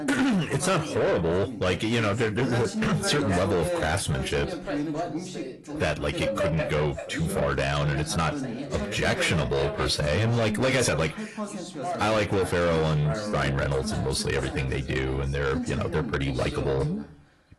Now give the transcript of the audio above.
it's not horrible like you know there, there's a certain level of craftsmanship that like it couldn't go too far down and it's not objectionable per se and like like i said like I like Will Ferrell and Brian Reynolds and mostly everything they do, and they're you know, they're pretty likable mm-hmm.